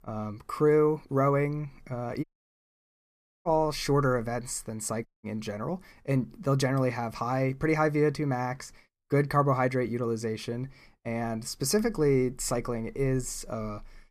um, crew, rowing, uh, even are all shorter events than cycling in general, and they'll generally have high, pretty high VO2 max, good carbohydrate utilization. And specifically, cycling is a,